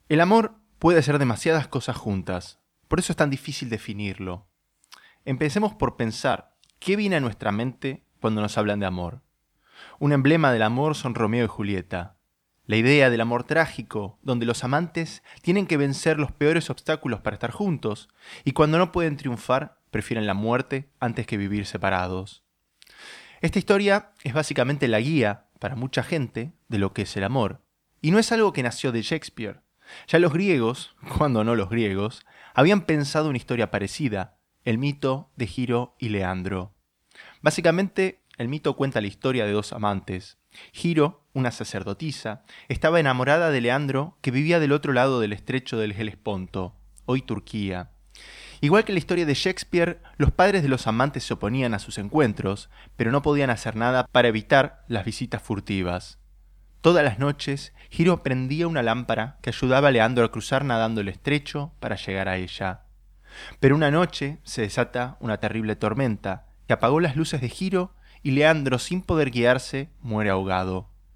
El amor puede ser demasiadas cosas juntas, por eso es tan difícil definirlo. Empecemos por pensar qué viene a nuestra mente cuando nos hablan de amor. Un emblema del amor son Romeo y Julieta, la idea del amor trágico, donde los amantes tienen que vencer los peores obstáculos para estar juntos, y cuando no pueden triunfar, prefieren la muerte antes que vivir separados. Esta historia es básicamente la guía, para mucha gente, de lo que es el amor, y no es algo que nació de Shakespeare. Ya los griegos, cuando no los griegos, habían pensado una historia parecida, el mito de Giro y Leandro. Básicamente, el mito cuenta la historia de dos amantes. Giro, una sacerdotisa, estaba enamorada de Leandro que vivía del otro lado del estrecho del Helesponto, hoy Turquía. Igual que la historia de Shakespeare, los padres de los amantes se oponían a sus encuentros, pero no podían hacer nada para evitar las visitas furtivas. Todas las noches Giro prendía una lámpara que ayudaba a Leandro a cruzar nadando el estrecho para llegar a ella. Pero una noche se desata una terrible tormenta que apagó las luces de Giro y Leandro sin poder guiarse muere ahogado.